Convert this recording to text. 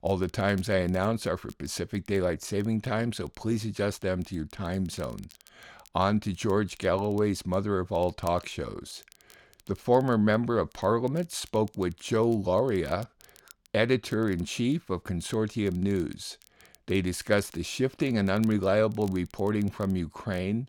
all the times i announce are for pacific daylight saving time so please adjust them to your time zone on to George Galloway's mother of all talk shows. The former member of parliament spoke with Joe Lauria, editor in chief of Consortium News. They discussed the shifting and unreliable reporting from Ukraine,